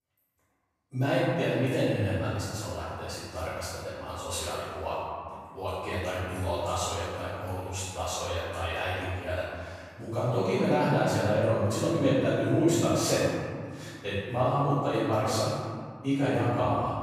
Mä en tiedä, miten hedelmällistä se on lähteä sitten tarkastelemaan sosiaaliluokkien tai tulotasojen tai koulutustasojen tai äidinkielen mukaan. Toki me nähdään siellä eroja, mutta silloinkin meidän täytyy muistaa se, että maahanmuuttajien parissa ikäjakauma